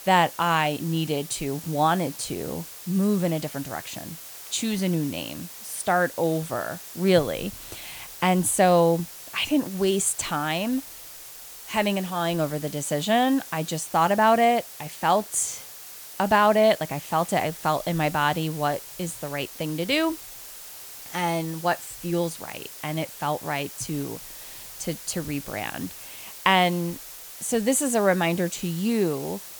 that I needed to wanted to move in a different direction, choose a new name, start over, really. And so, I didn't waste time hemming and hawing over the decision. I just thought about it, I felt about it, like I felt it, I felt in my body what is the right thing to do and what feels right. And it felt right to to to rebrand. And so this is a reminder to you,